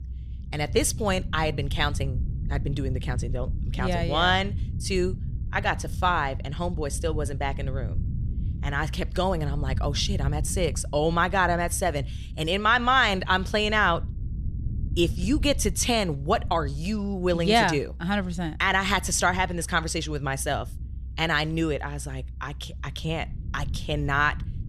And at this point, I had been counting. I've been doing the counting. Don't, I'm counting. Yeah, yeah. One, two. I got to five and Homeboy still wasn't back in the room. And I kept going and I'm like, oh shit, I'm at six. Oh my God, I'm at seven. And in my mind, I'm playing out if you get to 10, what are you willing yeah, to do? Yeah, 100%. And I had to start having this conversation with myself. And I knew it. I was like, I can't, I can't, I cannot